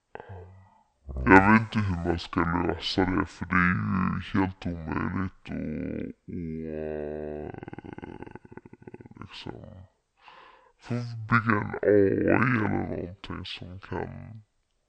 Jag vet inte hur man ska lösa det för det är ju helt omöjligt och, och liksom, att bygga en AI eller någonting som kan mm.